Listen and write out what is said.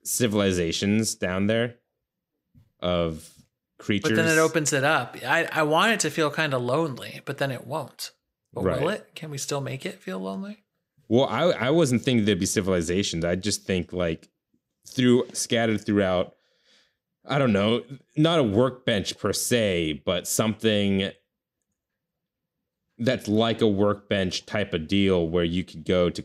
civilizations down there of creatures but then it opens it up i i want it to feel kind of lonely but then it won't but right. will it can we still make it feel lonely well i i wasn't thinking there'd be civilizations i just think like through scattered throughout I don't know, not a workbench per se, but something that's like a workbench type of deal where you could go to